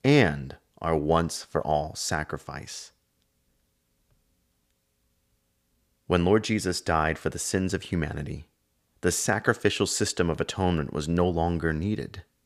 and our once for all sacrifice. When Lord Jesus died for the sins of humanity, the sacrificial system of atonement was no longer needed.